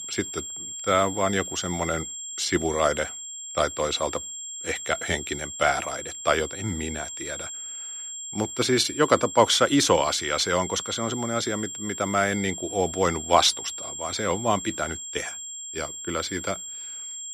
sitten tämä on vaan joku semmoinen sivuraide tai toisaalta ehkä henkinen pääraide, tai jotain en minä tiedä. Mutta siis joka tapauksessa iso asia se on, koska se on semmoinen asia, mitä, mitä mä en niin kuin ole voinut vastustaa, vaan se on vaan pitänyt tehdä. Ja kyllä siitä